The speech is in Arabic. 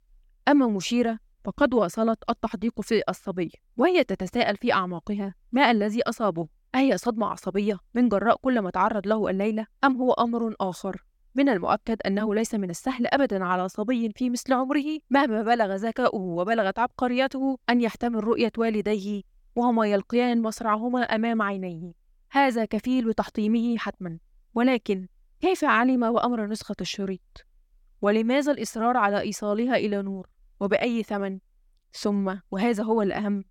اما مشيره فقد واصلت التحديق في الصبي وهي تتساءل في اعماقها ما الذي اصابه أهي صدمة عصبية من جراء كل ما تعرض له الليلة أم هو أمر آخر من المؤكد انه ليس من السهل ابدا على صبي في مثل عمره مهما بلغ ذكاؤه وبلغت عبقريته ان يحتمل رؤيه والديه وهما يلقيان مصرعهما امام عينيه هذا كفيل بتحطيمه حتما ولكن كيف علم وامر نسخه الشريط ولماذا الاصرار على ايصالها الى نور وباي ثمن ثم وهذا هو الاهم